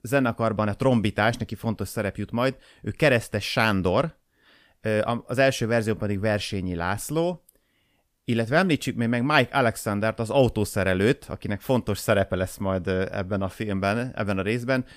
zenekarban a trombitás, neki fontos szerep jut majd, ő Keresztes Sándor, az első verzió pedig Versényi László, illetve említsük még meg Mike Alexander-t, az autószerelőt, akinek fontos szerepe lesz majd ebben a filmben, ebben a részben,